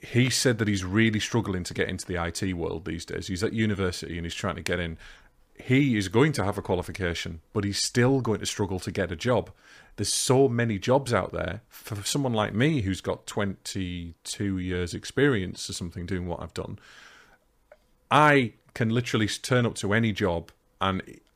He said that he's really struggling to get into the IT world these days. He's at university and he's trying to get in he is going to have a qualification but he's still going to struggle to get a job there's so many jobs out there for someone like me who's got 22 years experience or something doing what i've done i can literally turn up to any job and